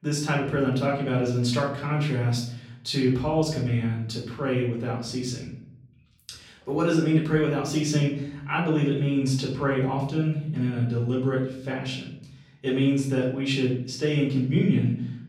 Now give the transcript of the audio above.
this type of prayer that I'm talking about is in stark contrast. To Paul's command to pray without ceasing. But what does it mean to pray without ceasing? I believe it means to pray often and in a deliberate fashion. It means that we should stay in communion